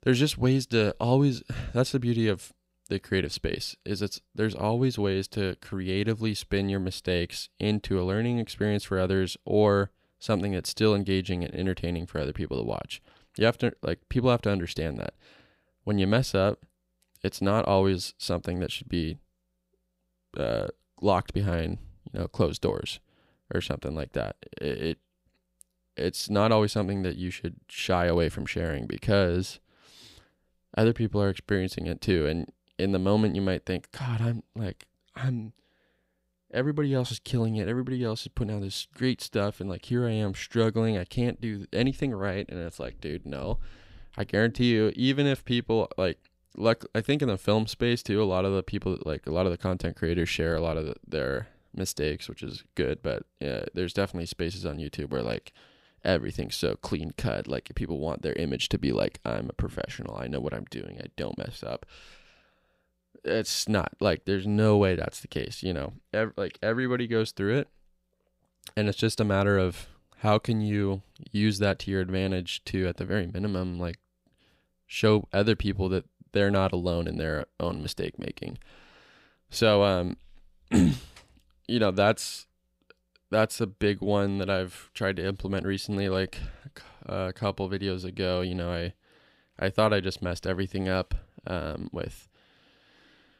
There's just ways to always, that's the beauty of the creative space, is it's there's always ways to creatively spin your mistakes into a learning experience for others or something that's still engaging and entertaining for other people to watch. You have to like people have to understand that when you mess up, it's not always something that should be uh locked behind you know closed doors or something like that it, it it's not always something that you should shy away from sharing because other people are experiencing it too and in the moment you might think god i'm like i'm everybody else is killing it everybody else is putting out this great stuff and like here i am struggling i can't do anything right and it's like dude no i guarantee you even if people like like i think in the film space too a lot of the people like a lot of the content creators share a lot of the, their mistakes which is good but yeah there's definitely spaces on youtube where like everything's so clean cut like people want their image to be like i'm a professional i know what i'm doing i don't mess up it's not like there's no way that's the case you know Every, like everybody goes through it and it's just a matter of how can you use that to your advantage to at the very minimum like show other people that they're not alone in their own mistake making so um you know that's that's a big one that i've tried to implement recently like a, c- a couple videos ago you know i i thought i just messed everything up um with